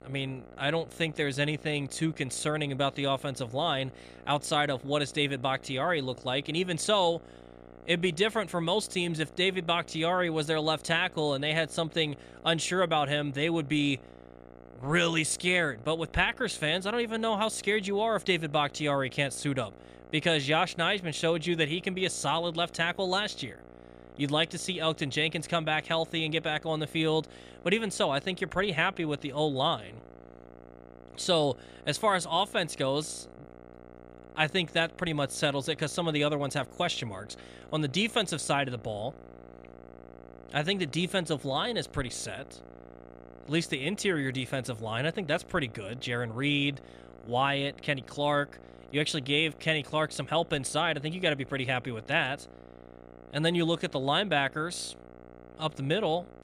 I mean, I don't think there's anything too concerning about the offensive line outside of what does David Bakhtiari look like? And even so. It'd be different for most teams if David Bakhtiari was their left tackle and they had something unsure about him, they would be really scared. But with Packers fans, I don't even know how scared you are if David Bakhtiari can't suit up because Josh Nijman showed you that he can be a solid left tackle last year. You'd like to see Elton Jenkins come back healthy and get back on the field. But even so, I think you're pretty happy with the old line So as far as offense goes... I think that pretty much settles it because some of the other ones have question marks. On the defensive side of the ball, I think the defensive line is pretty set. At least the interior defensive line. I think that's pretty good. Jaron Reed, Wyatt, Kenny Clark. You actually gave Kenny Clark some help inside. I think you gotta be pretty happy with that. And then you look at the linebackers up the middle,